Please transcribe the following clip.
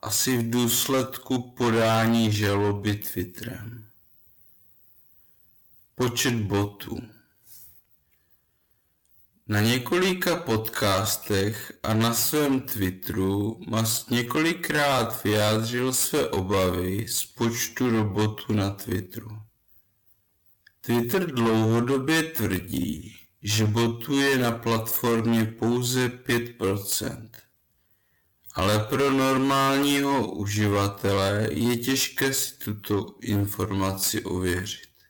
asi v důsledku podání žaloby Twitterem. Počet botů Na několika podcastech a na svém Twitteru Musk několikrát vyjádřil své obavy z počtu robotů na Twitteru. Twitter dlouhodobě tvrdí, že botů je na platformě pouze 5%, ale pro normálního uživatele je těžké si tuto informaci ověřit.